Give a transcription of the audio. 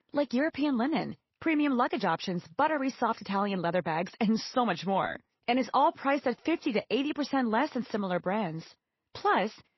like European linen, premium luggage options, buttery soft Italian leather bags, and so much more. And is all priced at 50 to 80% less than similar brands. Plus,